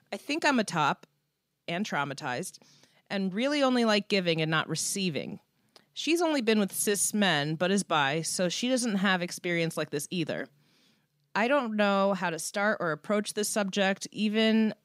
I think I'm a top and traumatized and really only like giving and not receiving. She's only been with cis men, but is bi, so she doesn't have experience like this either. I don't know how to start or approach this subject, even